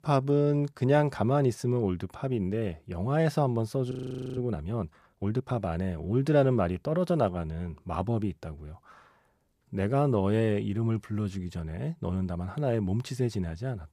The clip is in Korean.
그냥 가만히 있으면 올드팝인데 영화에서 한번 써주고 나면 올드팝 안에 올드라는 말이 떨어져 나가는 마법이 있다고요 내가 너의 이름을 불러주기 전에 너는 다만 하나의 몸짓에 지나지